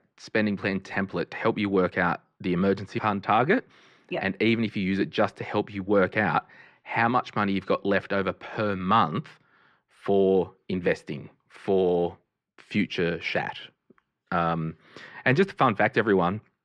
spending plan template to help you work out the emergency fund target, yeah. and even if you use it just to help you work out. How much money you've got left over per month for investing for future chat? Um, and just a fun fact, everyone: